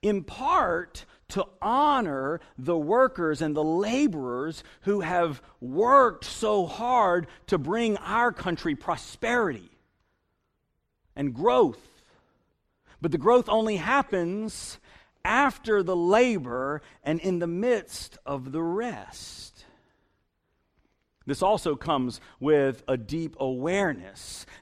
in part to honor the workers and the laborers who have worked so hard to bring our country prosperity and growth. But the growth only happens after the labor and in the midst of the rest. This also comes with a deep awareness